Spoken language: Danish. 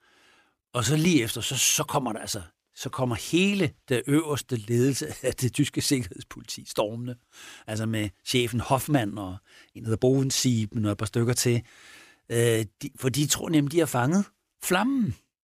Og så lige efter, så, så kommer der altså så kommer hele det øverste ledelse af det tyske sikkerhedspoliti stormende. Altså med chefen Hoffmann og en hedder Boven og et par stykker til. for de tror nemlig, de har fanget flammen.